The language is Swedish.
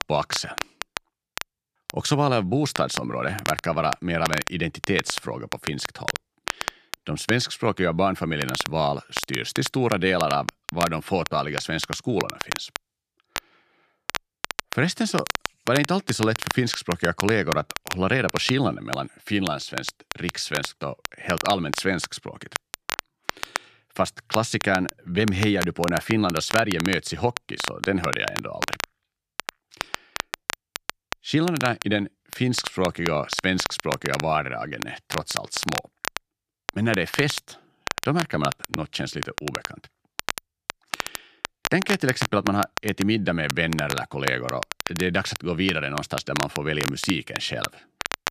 på axeln. Också val av bostadsområde verkar vara mer av en identitetsfråga på finskt håll. De svenskspråkiga barnfamiljernas val styrs till stora delar av var de fåtaliga svenska skolorna finns. Förresten så var det inte alltid så lätt för finskspråkiga kollegor att hålla reda på skillnaden mellan finlandssvenskt, rikssvenskt och helt allmänt svenskspråket? Fast klassikern ”Vem hejar du på när Finland och Sverige möts i hockey?”, så den hörde jag ändå aldrig. Skillnaderna i den finskspråkiga och svenskspråkiga vardagen är trots allt små. Men när det är fest, då märker man att något känns lite obekant. Tänk er till exempel att man har ätit middag med vänner eller kollegor och det är dags att gå vidare någonstans där man får välja musiken själv.